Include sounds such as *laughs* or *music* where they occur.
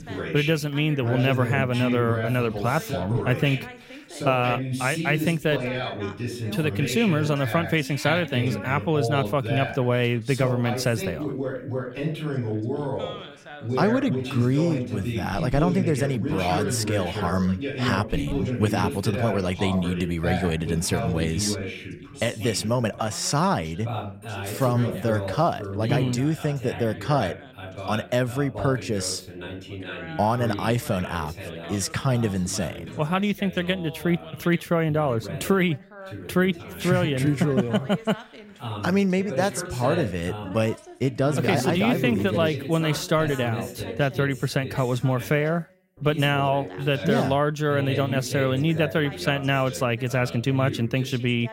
but it doesn't mean that we'll never have another another platform. I think uh I, I think that to the consumers on the front facing side of things, Apple is not fucking up the way the government says they are. I would agree with that. Like I don't think there's any broad scale harm happening with Apple to the point where like they need to be regulated in certain ways at this moment aside from their cut. Like mm-hmm. I do think that their cut on every purchase on an iPhone app is kind of insane. Well, how do you think they're getting to 3, $3 trillion dollars? 3 3 trillion. *laughs* 3 trillion. *laughs* I mean, maybe that's part of it, but it does. Okay. Be, so, I, do you I think that, that it, like, when they started out, that thirty percent cut was more fair? But now that they're yeah. larger and they don't necessarily need that thirty percent, now it's like it's asking too much, and things should be